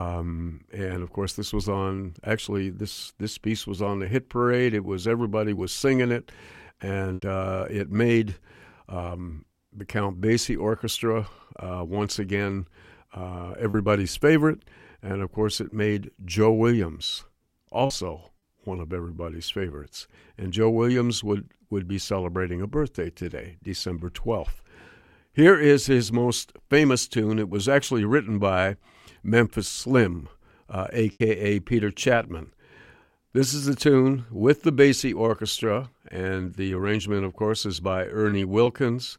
And of course, this was on. Actually, this this piece was on the Hit Parade. It was everybody was singing it, and uh, it made um, the Count Basie Orchestra. Uh, once again, uh, everybody's favorite, and of course, it made Joe Williams also one of everybody's favorites. And Joe Williams would, would be celebrating a birthday today, December 12th. Here is his most famous tune. It was actually written by Memphis Slim, uh, aka Peter Chapman. This is the tune with the Basie Orchestra, and the arrangement, of course, is by Ernie Wilkins